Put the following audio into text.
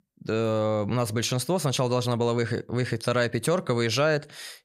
У нас большинство сначала должна была выехать вторая пятерка, выезжает.